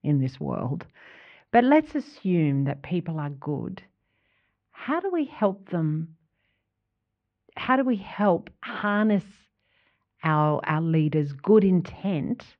in this world. But let's assume that people are good. How do we help them? How do we help harness our, our leaders' good intent?